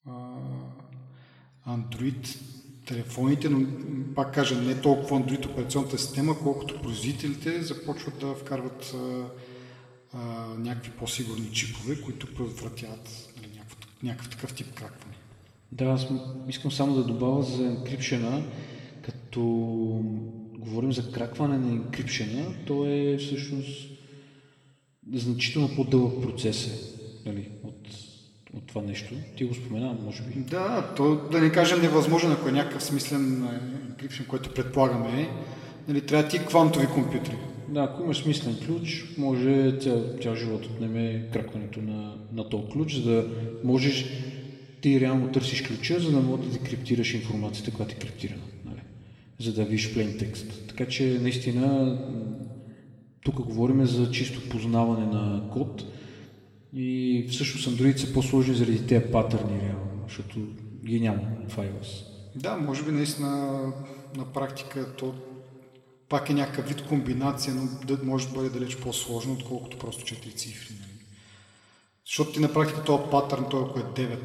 а, Android, телефоните, но пак кажа, не толкова Android операционната система, колкото производителите започват да вкарват а, а, някакви по-сигурни чипове, които предотвратят нали, някакъв, някакъв такъв тип кракване. Да, аз искам само да добавя за инкрипшена, като говорим за кракване на инкрипшена, то е всъщност значително по-дълъг процес е нали, от, от това нещо. Ти го спомена, може би. Да, то да не кажем невъзможно, ако е някакъв смислен инкрипшен, който предполагаме, нали, трябва ти квантови компютри. Да, ако имаш смислен ключ, може цял, живот да отнеме кракването на, на този ключ, за да можеш ти реално търсиш ключа, за да може да декриптираш информацията, която е криптирана. Нали? За да виж плен текст. Така че наистина тук говорим за чисто познаване на код и всъщност Android са по-сложни заради тези патърни реално, защото ги няма в iOS. Да, може би наистина на практика то пак е някакъв вид комбинация, но може да бъде далеч по-сложно, отколкото просто 4 цифри. Нали? Защото ти на практика този паттерн, той ако е